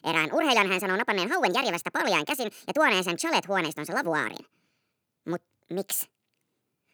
Erään urheilijan hän sanoo napanneen hauen järvestä paljaan käsin ja tuoneen sen chalet-huoneistonsa lavuaariin. Mut miksi?